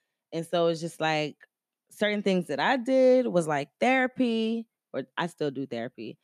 and so it's just like certain things that I did was like therapy. I still do therapy.